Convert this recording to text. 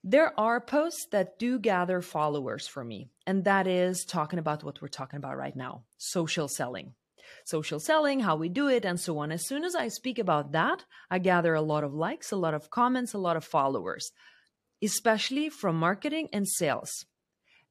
there are posts that do gather followers for me and that is talking about what we're talking about right now social selling social selling how we do it and so on as soon as i speak about that i gather a lot of likes a lot of comments a lot of followers Especially from marketing and sales.